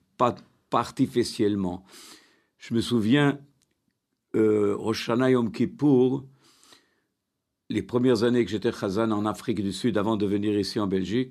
pas, pas artificiellement. Je me souviens, Roshanah euh, Yom Kippur, les premières années que j'étais Khazan en Afrique du Sud avant de venir ici en